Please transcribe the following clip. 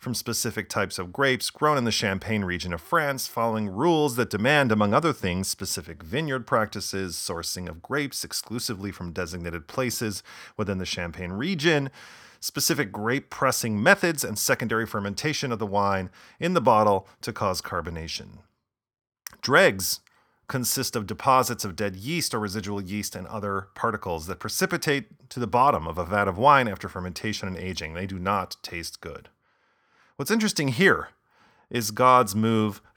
from specific types of grapes grown in the Champagne region of France, following rules that demand, among other things, specific vineyard practices, sourcing of grapes exclusively from designated places within the Champagne region, specific grape pressing methods, and Secondary fermentation of the wine in the bottle to cause carbonation. Dregs consist of deposits of dead yeast or residual yeast and other particles that precipitate to the bottom of a vat of wine after fermentation and aging. They do not taste good. What's interesting here is God's move